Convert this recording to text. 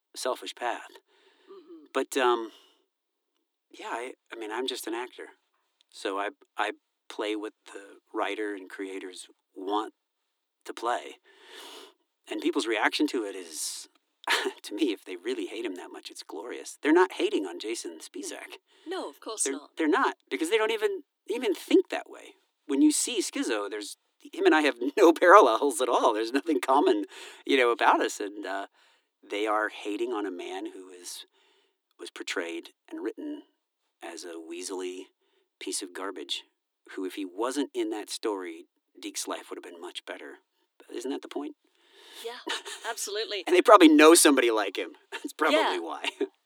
selfish path. Mm-hmm. But um yeah, I I mean I'm just an actor. So I I play what the writer and creators want to play. And people's reaction to it is to me, if they really hate him that much, it's glorious. They're not hating on Jason Spisak. No, of course they're, not. They're not because they don't even even think that way. When you see Schizo, there's him and I have no parallels at all. There's nothing common, you know, about us. And uh, they are hating on a man who is was portrayed and written as a weaselly piece of garbage. Who, if he wasn't in that story, Deke's life would have been much better. But isn't that the point? yeah absolutely and they probably know somebody like him that's probably yeah. why